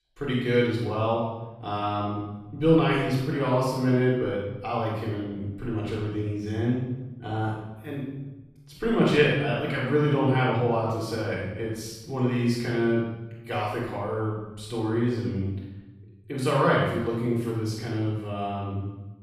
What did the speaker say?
pretty good as well um, bill nighy he's pretty awesome in it but i like him in pretty much everything he's in uh, and it's pretty much it I, like i really don't have a whole lot to say it's one of these kind of gothic horror stories and it was all right if you're looking for this kind of